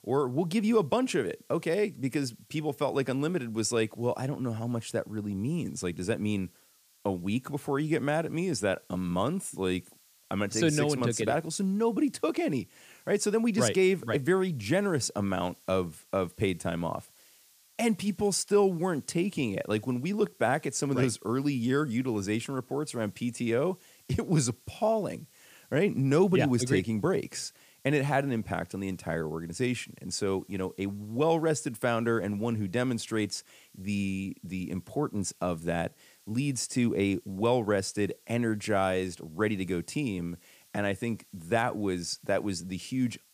or we'll give you a bunch of it okay because people felt like unlimited was like well i don't know how much that really means like does that mean a week before you get mad at me is that a month like I'm going to take so six no months sabbatical. Any. So nobody took any, right? So then we just right, gave right. a very generous amount of of paid time off, and people still weren't taking it. Like when we look back at some of right. those early year utilization reports around PTO, it was appalling, right? Nobody yeah, was agreed. taking breaks. And it had an impact on the entire organization. And so, you know, a well-rested founder and one who demonstrates the the importance of that leads to a well-rested, energized, ready-to-go team. And I think that was that was the huge